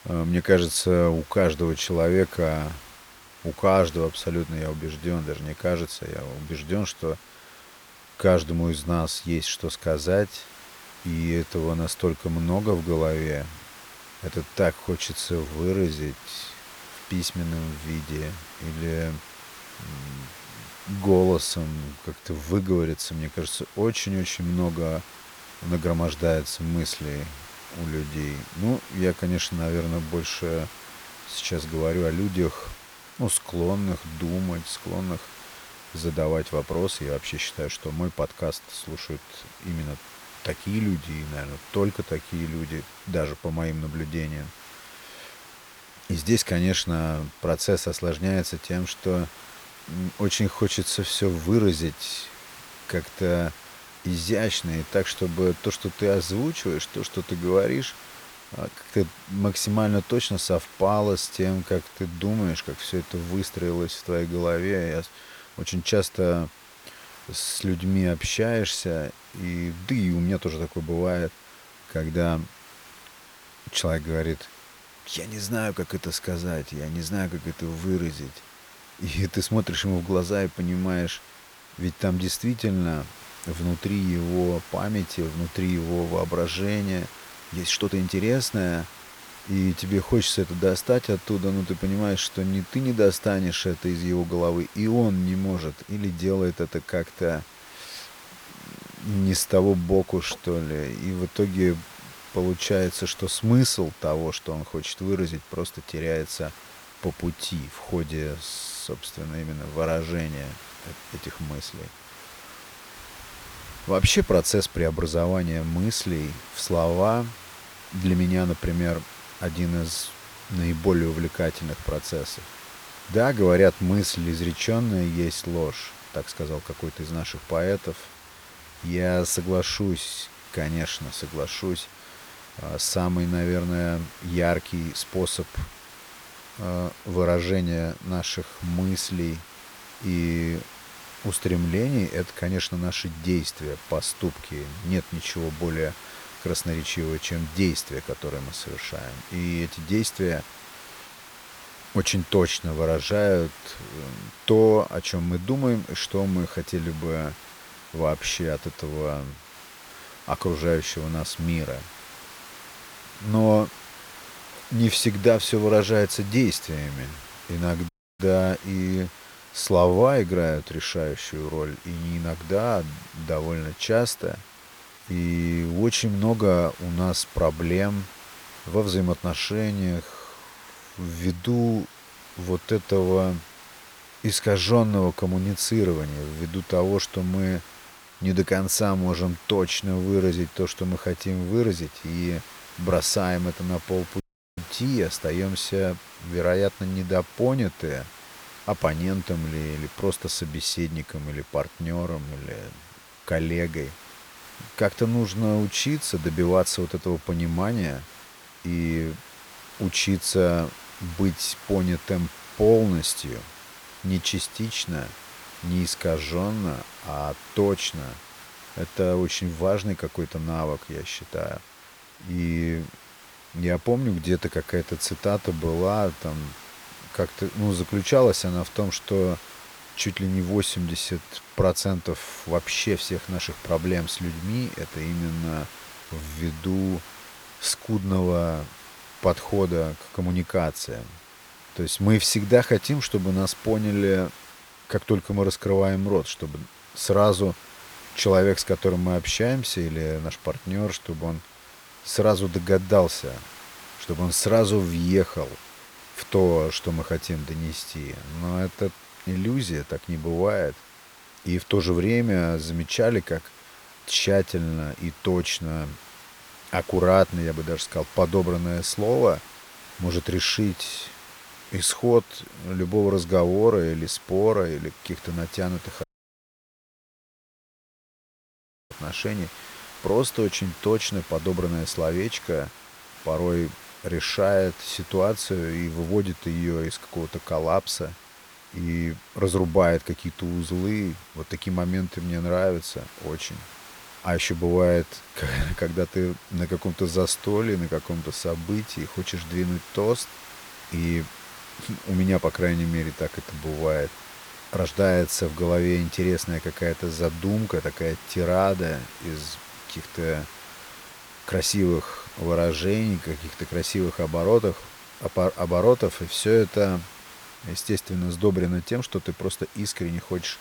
э, мне кажется, у каждого человека, у каждого абсолютно я убежден, даже не кажется, я убежден, что каждому из нас есть что сказать, и этого настолько много в голове, это так хочется выразить в письменном виде или голосом как-то выговорится. Мне кажется, очень-очень много нагромождается мыслей у людей. Ну, я, конечно, наверное, больше сейчас говорю о людях, ну, склонных думать, склонных задавать вопросы. Я вообще считаю, что мой подкаст слушают именно такие люди и, наверное, только такие люди, даже по моим наблюдениям. И здесь, конечно, процесс осложняется тем, что очень хочется все выразить как-то изящно и так, чтобы то, что ты озвучиваешь, то, что ты говоришь, как-то максимально точно совпало с тем, как ты думаешь, как все это выстроилось в твоей голове. Я очень часто с людьми общаешься, и да, и у меня тоже такое бывает, когда человек говорит, я не знаю, как это сказать, я не знаю, как это выразить. И ты смотришь ему в глаза и понимаешь, ведь там действительно внутри его памяти, внутри его воображения есть что-то интересное, и тебе хочется это достать оттуда, но ты понимаешь, что не ты не достанешь это из его головы, и он не может, или делает это как-то не с того боку, что ли. И в итоге получается, что смысл того, что он хочет выразить, просто теряется по пути в ходе собственно именно выражения этих мыслей вообще процесс преобразования мыслей в слова для меня например один из наиболее увлекательных процессов да говорят мысли изреченные есть ложь так сказал какой-то из наших поэтов я соглашусь конечно соглашусь самый наверное яркий способ выражение наших мыслей и устремлений это конечно наши действия поступки нет ничего более красноречивого чем действия которые мы совершаем и эти действия очень точно выражают то о чем мы думаем и что мы хотели бы вообще от этого окружающего нас мира но не всегда все выражается действиями. Иногда и слова играют решающую роль, и не иногда, а довольно часто. И очень много у нас проблем во взаимоотношениях ввиду вот этого искаженного коммуницирования, ввиду того, что мы не до конца можем точно выразить то, что мы хотим выразить, и бросаем это на полпути, и остаемся, вероятно, недопонятые оппонентом ли или просто собеседником или партнером или коллегой. Как-то нужно учиться добиваться вот этого понимания и учиться быть понятым полностью, не частично, не искаженно, а точно. Это очень важный какой-то навык, я считаю. И я помню где-то какая-то цитата была, там как-то, ну, заключалась она в том, что чуть ли не 80% вообще всех наших проблем с людьми это именно ввиду скудного подхода к коммуникациям. То есть мы всегда хотим, чтобы нас поняли, как только мы раскрываем рот, чтобы сразу человек, с которым мы общаемся, или наш партнер, чтобы он сразу догадался чтобы он сразу въехал в то, что мы хотим донести. Но это иллюзия, так не бывает. И в то же время замечали, как тщательно и точно, аккуратно, я бы даже сказал, подобранное слово может решить исход любого разговора или спора, или каких-то натянутых отношений. Просто очень точно подобранное словечко, порой решает ситуацию и выводит ее из какого-то коллапса и разрубает какие-то узлы. Вот такие моменты мне нравятся очень. А еще бывает, когда ты на каком-то застоле, на каком-то событии, хочешь двинуть тост, и у меня, по крайней мере, так это бывает, рождается в голове интересная какая-то задумка, такая тирада из каких-то красивых выражений, каких-то красивых оборотах, оборотов, и все это, естественно, сдобрено тем, что ты просто искренне